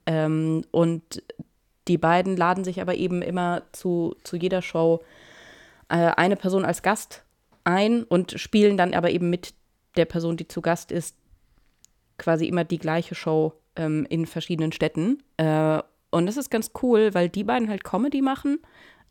und die beiden laden sich aber eben immer zu, zu jeder Show äh, eine Person als Gast ein und spielen dann aber eben mit. Der Person, die zu Gast ist quasi immer die gleiche Show ähm, in verschiedenen Städten. Äh, und das ist ganz cool, weil die beiden halt Comedy machen,